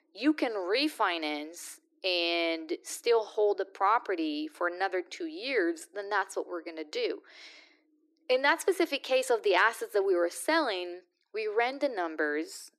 you can refinance and still hold the property for another two years, then that's what we're gonna do. In that specific case of the assets that we were selling, we ran the numbers